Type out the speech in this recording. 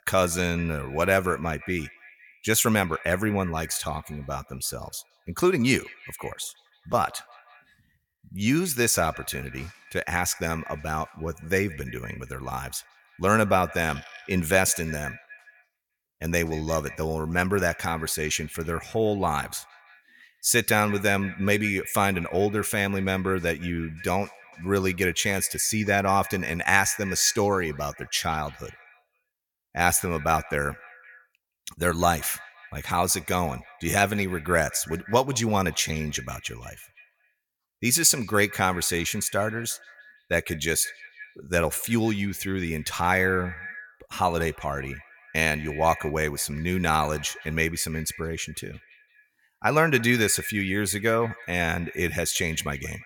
cousin or whatever it might be, just remember everyone likes talking about themselves, including you, of course. But use this opportunity to ask them about what they've been doing with their lives, learn about them, invest in them and they will love it they'll remember that conversation for their whole lives sit down with them maybe find an older family member that you don't really get a chance to see that often and ask them a story about their childhood ask them about their their life like how's it going do you have any regrets what, what would you want to change about your life these are some great conversation starters that could just that'll fuel you through the entire holiday party and you'll walk away with some new knowledge and maybe some inspiration too. I learned to do this a few years ago and it has changed my game